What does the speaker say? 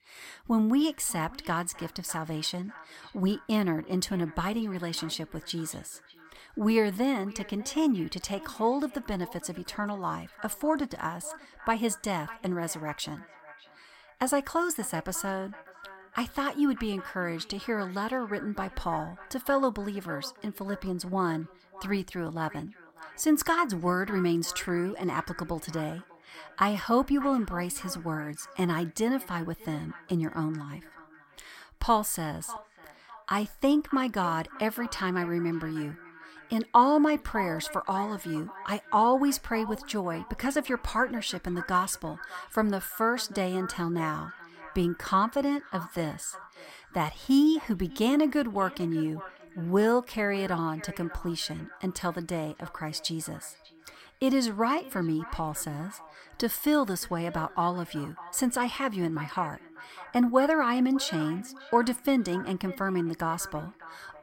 when we accept god's gift of salvation, we entered into an abiding relationship with jesus. we are then to continue to take hold of the benefits of eternal life afforded to us by his death and resurrection. as i close this episode, I thought you would be encouraged to hear a letter written by Paul to fellow believers in Philippians 1 3 through 11. Since God's word remains true and applicable today, I hope you will embrace his words and identify with them in your own life. Paul says, I thank my God every time I remember you. In all my prayers for all of you, I always pray with joy because of your partnership in the gospel from the first day until now. Being confident of this, that he who began a good work in you will carry it on to completion until the day of Christ Jesus. It is right for me, Paul says, to feel this way about all of you since I have you in my heart. And whether I am in chains or defending and confirming the gospel,